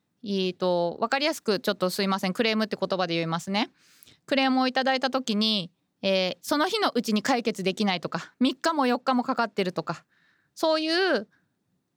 えっ、ー、と分かりやすくちょっとすいませんクレームって言葉で言いますねクレームを頂い,いた時にその日のうちに解決できないとか、3日も4日もかかってるとか、そういう